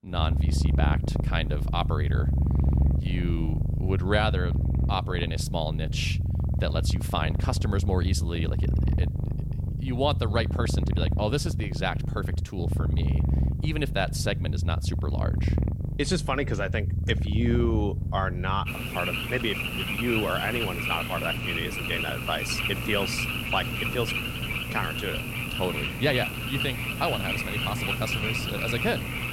non-vc backed kind of operator you would rather operate in a small niche that lets you find customers more easily like it, it, it you want the right person to be like oh this is the exact perfect tool for me even if that segment is not super large it's just funny because I think if you are not a part of maybe if, if you or anyone is not a part of that community and isn't getting that advice it feels like it feels Counterintuitive, totally. Yeah, yeah. You think I want to have as many possible customers as I can?